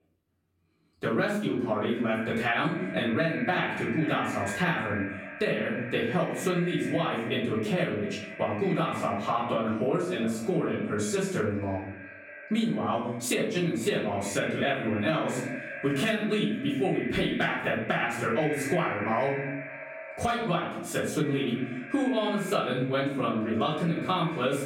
The rescue party left the town and ran back to Gu Da Sao's tavern. There they helped Sun Li's wife into a carriage, while Gu Da Sao hopped on a horse and escorted her sister-in-law. Meanwhile, Xie Zhen and Xie Bao said to everyone else, "We can't leave before we pay back that bastard Old Squire Mao." Quite right," said Sun Li, who all of a sudden went from reluctant accomplice